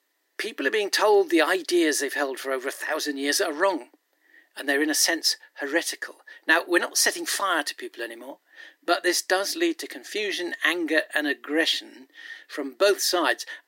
People are being told the ideas they've held for over a thousand years are wrong, and they're in a sense heretical. Now, we're not setting fire to people anymore, but this does lead to confusion, anger, and aggression from both sides,